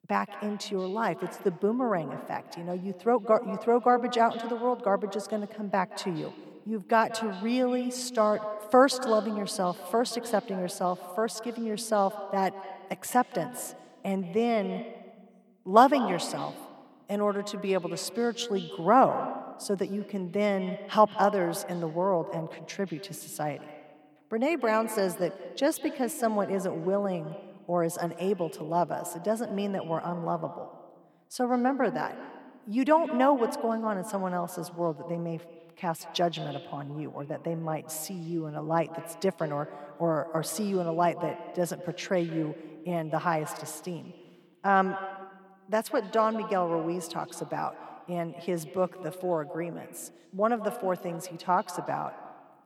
back into your life. It's the boomerang effect. you know you throw, gar- you throw garbage out into the world, garbage is going to come back to you. You've got to really start first loving yourself, first accepting yourself, first giving yourself that acceptance, and then loving yourself in order to be able to spiritually grow so that you can then help others in the world and contribute to society. Brene Brown says that just because someone isn't willing or is unable to love us, it doesn't mean that we're unlovable. So remember that. You don't know what's going on in someone else's world. That they may cast judgment upon you, or that they might see you in a light that's different, or or or see you in a light that doesn't portray you in the highest esteem. Um, that's what Don Miguel Ruiz talks about in his book, The Four Agreements. One of the four things he talks about